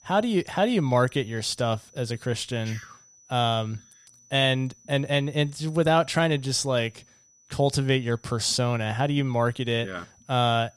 How do you how do you market your stuff as a Christian? Um and and and and without trying to just like cultivate your persona, how do you market it yeah.